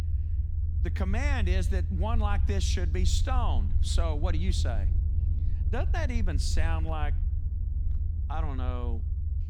the command is that one like this should be stoned. So, what do you say? Doesn't that even sound like, I don't know,